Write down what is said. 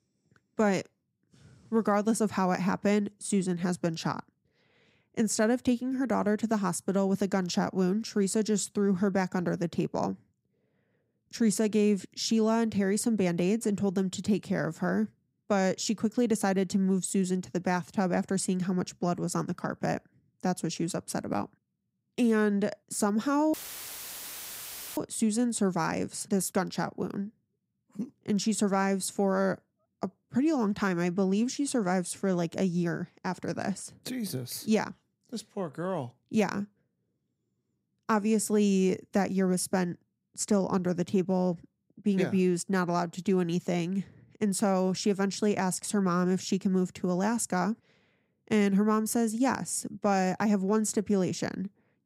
But regardless of how it happened, Susan has been shot. Instead of taking her daughter to the hospital with a gunshot wound, Teresa just threw her back under the table. Teresa gave Sheila and Terry some band aids and told them to take care of her, but she quickly decided to move Susan to the bathtub after seeing how much blood was on the carpet. That's what she was upset about. And somehow, Susan survives this gunshot wound. And she survives for a pretty long time. I believe she survives for like a year after this. Jesus. Yeah. This poor girl. Yeah. Obviously, that year was spent still under the table, being yeah. abused, not allowed to do anything. And so she eventually asks her mom if she can move to Alaska. And her mom says, yes, but I have one stipulation.